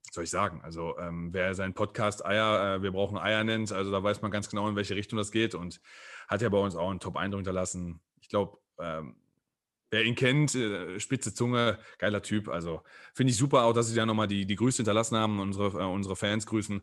soll ich sagen. Also ähm, wer seinen Podcast Eier, äh, wir brauchen Eier nennt, also da weiß man ganz genau in welche Richtung das geht und hat ja bei uns auch einen Top-Eindruck hinterlassen. Ich glaube. Ähm, Wer ihn kennt, spitze Zunge, geiler Typ. Also finde ich super auch, dass Sie da nochmal die, die Grüße hinterlassen haben, unsere, äh, unsere Fans grüßen.